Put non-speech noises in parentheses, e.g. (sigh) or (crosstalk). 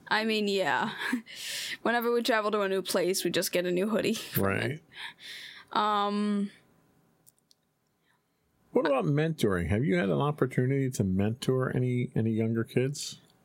(laughs) I mean, yeah. (laughs) Whenever we travel to a new place, we just get a new hoodie, right? It. Um. What I- about mentoring? Have you had an opportunity to mentor any any younger kids?